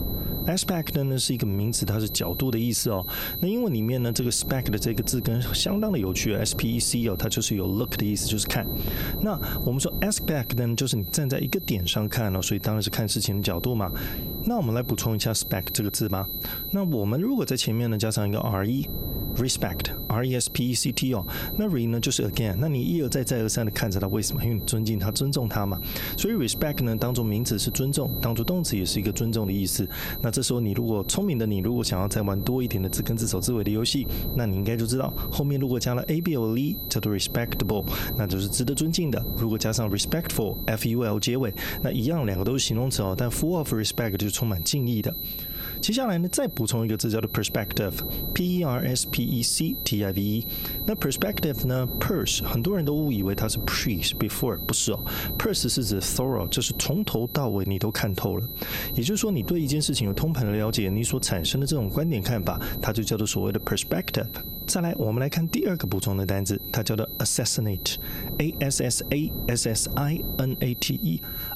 。aspect 呢，是一个名词，它是角度的意思哦。那英文里面呢，这个 spec 的这个字根相当的有趣，s p e c 哦，它就是有 look 的意思，就是看。那我们说 aspect 呢，就是你站在一个点上看了、哦，所以当然是看事情的角度嘛。那我们来补充一下 spec 这个字吧。那我们如果在前面呢加上一个 r e。Respect, R E S P E C T 哦。那 re 呢就是 again。那你一而再再而三的看着他，为什么？因为你尊敬他，尊重他嘛。所以 respect 呢，当做名词是尊重，当做动词也是一个尊重的意思。那这时候，你如果聪明的你，如果想要再玩多一点的自根自首自为的游戏，那你应该就知道，后面如果加了 able 叫做 respectable，那就是值得尊敬的。如果加上 respectful, F U L 结尾，那一样两个都是形容词哦。但 full of respect 就是充满敬意的。接下来呢，再补充一个字叫做 perspective，P E P-E-R-S-P-E-C-T-I-V-E R S P E C T I V E。那 perspective 呢？pers 很多人都误以为它是 pre 是 before，不是哦。pers 是指 thorough，就是从头到尾你都看透了。也就是说，你对一件事情有通盘的了解，你所产生的这种观点看法，它就叫做所谓的 perspective。再来，我们来看第二个补充的单词，它叫做 assassinate。a s s a s s i n a t